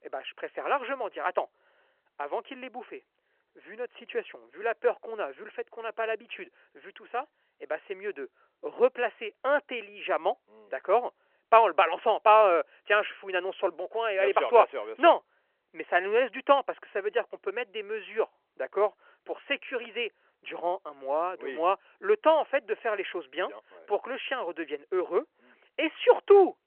eh ben, je préfère largement dire attends, avant qu'il l'ait bouffé, vu notre situation, vu la peur qu'on a, vu le fait qu'on n'a pas l'habitude, vu tout ça, eh ben, c'est mieux de replacer intelligemment, mm. d'accord pas en le balançant pas euh, tiens je fous une annonce sur le bon coin et bien allez par toi non mais ça nous laisse du temps parce que ça veut dire qu'on peut mettre des mesures d'accord pour sécuriser durant un mois deux oui. mois le temps en fait de faire les choses bien, bien ouais. pour que le chien redevienne heureux mmh. et surtout